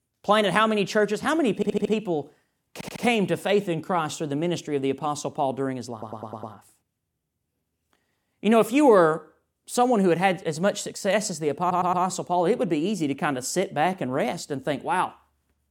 Planted how many churches? How many people came to faith in Christ through the ministry of the Apostle Paul during his life? You know, if you were someone who had had as much success as the Apostle Paul, it would be easy to kind of sit back and rest and think, wow,